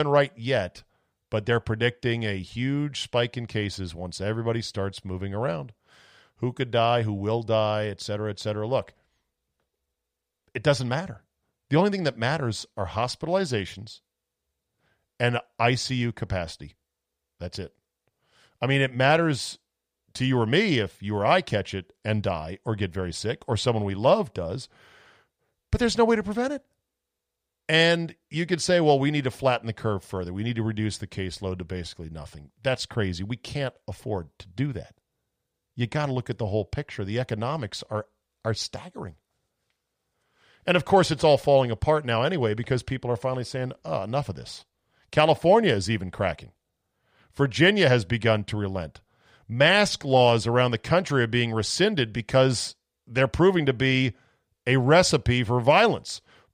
right yet but they're predicting a huge spike in cases once everybody starts moving around. Who could die, who will die, et cetera, et cetera. Look, it doesn't matter. The only thing that matters are hospitalizations and ICU capacity. That's it. I mean, it matters to you or me if you or I catch it and die or get very sick or someone we love does, but there's no way to prevent it. And you could say, well, we need to flatten the curve further. We need to reduce the caseload to basically nothing. That's crazy. We can't afford to do that. You got to look at the whole picture. The economics are, are staggering. And of course, it's all falling apart now anyway because people are finally saying, oh, enough of this. California is even cracking, Virginia has begun to relent. Mask laws around the country are being rescinded because they're proving to be a recipe for violence.